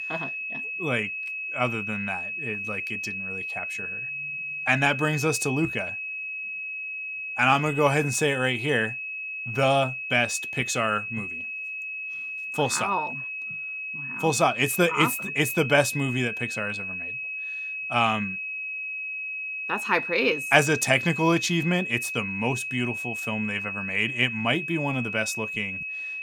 like other than that it like it didn't really capture her and that brings us to Luca and i'm going to go ahead and say it right here the best pixar movie full stop wow. Wow. full stop it's the stop. it's the, it's the best movie that pixar has ever made um that's high praise as a technical achievement it's the most beautiful film they've ever made it might be one of the best looking